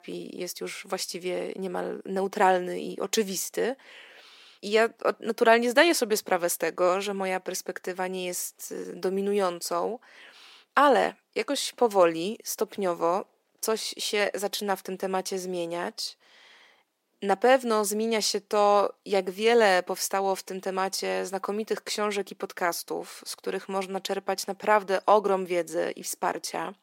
jest już właściwie niemal neutralny i oczywisty. I ja naturalnie zdaję sobie sprawę z tego, że moja perspektywa nie jest dominującą, ale jakoś powoli stopniowo coś się zaczyna w tym temacie zmieniać. Na pewno zmienia się to, jak wiele powstało w tym temacie znakomitych książek i podcastów, z których można czerpać naprawdę ogrom wiedzy i wsparcia.